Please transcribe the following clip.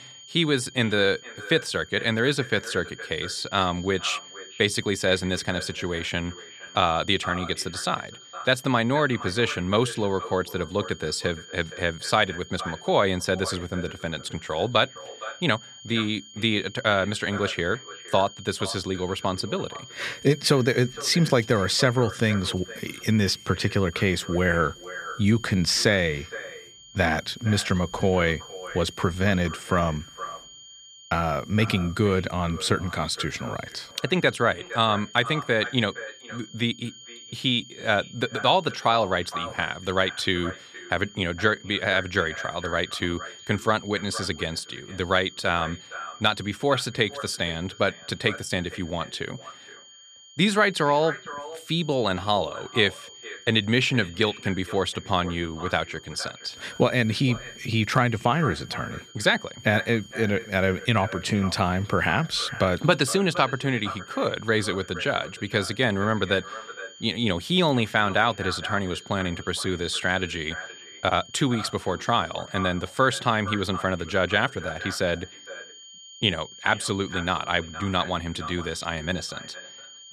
he was in the Fifth Circuit, and there is a Fifth Circuit case um, which basically says in this kind of situation, uh, the attorney gets to decide. That's the minority position. Most lower courts that have looked at this have have, have sided with Mr. McCoy and said this is within the defendant's control. But you know, the the uh, Mr. English here thought that this was his legal responsibility. It, so the, it seems like there are several things in this particular case where. You can say that Mr. McCoy was prevented from uh, making good on certain constitutional rights. I think that's right. Um, I think that you know the, the he uh, the, the, all the trial rights that you have—the right to have a you know jur- have a jury trial, the right to confront witnesses against you, the right um, not to be forced to take the stand, but to take the stand if you want to. These rights are all feeble and hollow if. An admission of guilt can be forced upon you without your consent. Well, and he he tried to fire his attorney. Exactly. At, in a, at an inopportune time perhaps. But. but the soonest opportunity he could, raise it with the judge because, again, remember that you know, he only found out that his attorney was planning to pursue this strategy uh, two weeks before trial. And then the first time he was in front of the judge after that, he said, you know, absolutely not. I do not want him to do this. I am innocent.